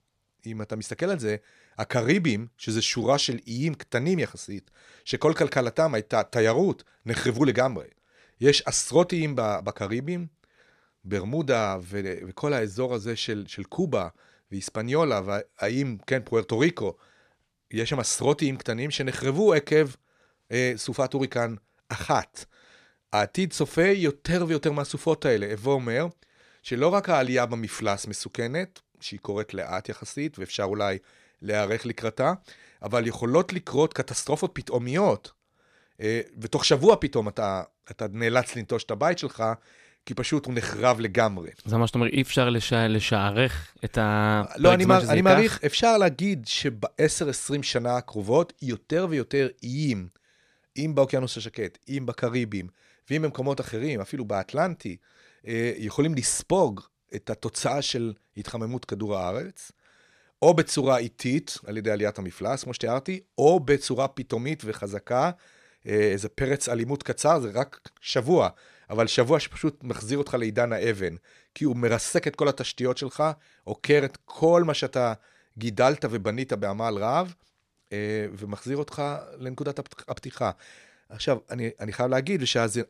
אם אתה מסתכל על זה, הקריבים, שזו שורה של איים קטנים יחסית, שכל כלכלתם הייתה תיירות, נחרבו לגמרי. יש עשרות איים בקריבים ברמודה וכל האזור הזה של, של קובה והיספניולה, והאם, כן, פוארטו ריקו, יש שם עשרות איים קטנים שנחרבו עקב אה, סופת הוריקן אחת. העתיד צופה יותר ויותר מהסופות האלה. אבו אומר, שלא רק העלייה במפלס מסוכנת, שהיא קורית לאט יחסית, ואפשר אולי להיערך לקראתה, אבל יכולות לקרות קטסטרופות פתאומיות. ותוך שבוע פתאום אתה נאלץ לנטוש את הבית שלך, כי פשוט הוא נחרב לגמרי. זה מה שאת אומר, אי אפשר לשערך את ההצבעה שזה ייקח? לא, אני מעריך, אפשר להגיד שבעשר עשרים שנה הקרובות, יותר ויותר איים, אם באוקיינוס השקט, אם בקריבים, ואם במקומות אחרים, אפילו באטלנטי, יכולים לספוג את התוצאה של התחממות כדור הארץ, או בצורה איטית, על ידי עליית המפלס, כמו שתיארתי, או בצורה פתאומית וחזקה. איזה פרץ אלימות קצר, זה רק שבוע, אבל שבוע שפשוט מחזיר אותך לעידן האבן, כי הוא מרסק את כל התשתיות שלך, עוקר את כל מה שאתה גידלת ובנית בעמל רב, ומחזיר אותך לנקודת הפתיחה. עכשיו, אני, אני חייב להגיד,